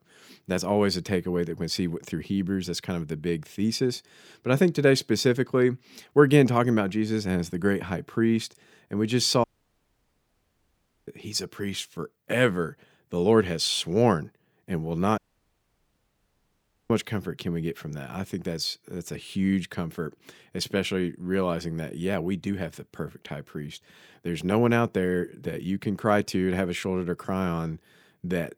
That's always a takeaway that we see what, through Hebrews. That's kind of the big thesis. But I think today specifically, we're again talking about Jesus as the great high priest, and we just saw he's a priest forever. The Lord has sworn and will not much comfort can we get from that? I think that's that's a huge comfort, especially realizing that, yeah, we do have the perfect high priest. There's no one out there that you can cry to and have a shoulder to cry on that